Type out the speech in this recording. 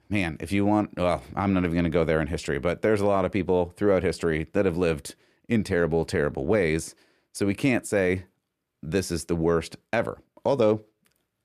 man if you want well i'm not even going to go there in history but there's a lot of people throughout history that have lived in terrible terrible ways so we can't say this is the worst ever although